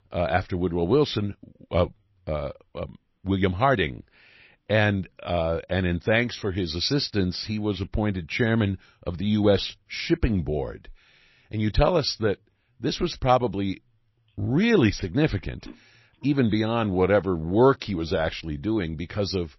uh, after Woodrow Wilson, uh, uh, uh, uh, William Harding, and uh, and in thanks for his assistance, he was appointed chairman of the U.S. Shipping Board, and you tell us that this was probably really significant even beyond whatever work he was actually doing because of